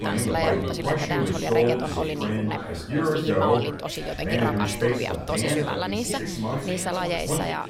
tanssilajeja, mutta silleen, että dancehall ja reketon oli niinku ne, mihin mä olin tosi jotenkin rakastunut ja tosi syvällä niissä, mm. niissä lajeissa. Ja